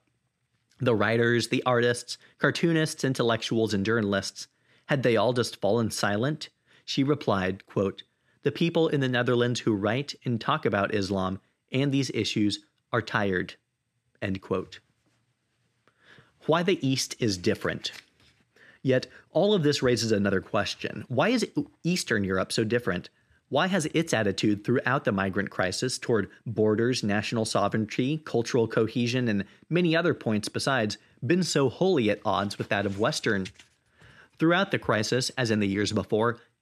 The writers, the artists, cartoonists, intellectuals and journalists, had they all just fallen silent? She replied, quote, "The people in the Netherlands who write and talk about Islam and these issues are tired end quote." Why the East is different? Yet, all of this raises another question: Why is Eastern Europe so different? Why has its attitude throughout the migrant crisis toward borders, national sovereignty, cultural cohesion, and many other points besides been so wholly at odds with that of Western? Throughout the crisis, as in the years before,